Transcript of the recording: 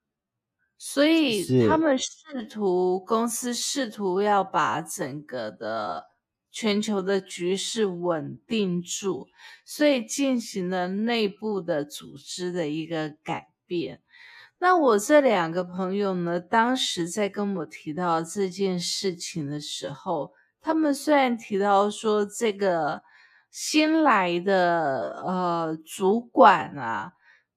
，所以他们试图公司试图要把整个的全球的局势稳定住，所以进行了内部的组织的一个改变。那我这两个朋友呢，当时在跟我提到这件事情的时候，他们虽然提到说这个新来的呃主管啊。